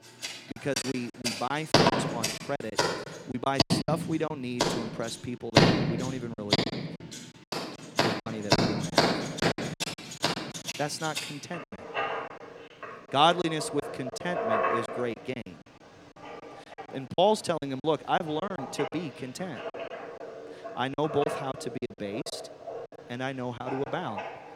Because we, we buy things on credit, we buy stuff we don't need to impress people that we don't even really like with money that we don't have. That's not contentment. Godliness with contentment is great gain. And Paul's telling them, look, I've learned to be content. I know both how to be abased and I know how to abound.